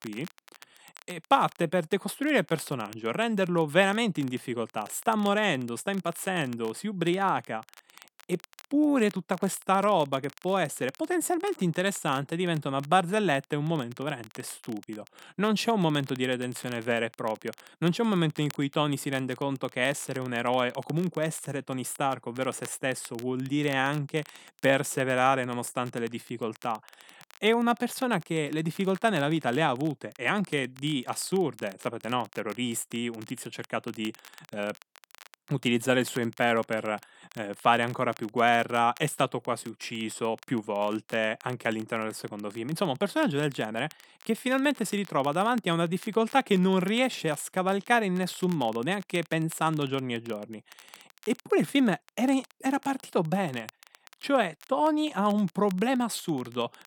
E parte per decostruire il personaggio, renderlo veramente in difficoltà. Sta morendo, sta impazzendo, si ubriaca. Pure tutta questa roba che può essere potenzialmente interessante diventa una barzelletta e un momento veramente stupido. Non c'è un momento di redenzione vera e proprio, Non c'è un momento in cui Tony si rende conto che essere un eroe o comunque essere Tony Stark, ovvero se stesso, vuol dire anche perseverare nonostante le difficoltà. È una persona che le difficoltà nella vita le ha avute e anche di assurde, sapete no? Terroristi, un tizio cercato di... Eh, utilizzare il suo impero per eh, fare ancora più guerra, è stato quasi ucciso più volte, anche all'interno del secondo film. Insomma, un personaggio del genere che finalmente si ritrova davanti a una difficoltà che non riesce a scavalcare in nessun modo, neanche pensando giorni e giorni. Eppure il film era, in... era partito bene. Cioè, Tony ha un problema assurdo,